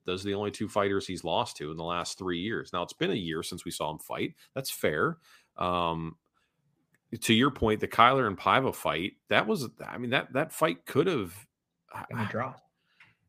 Those are the only two fighters he's lost to in the last three years. Now it's been a year since we saw him fight. That's fair. Um, to your point, the Kyler and Piva fight—that was—I mean, that that fight could have uh, It,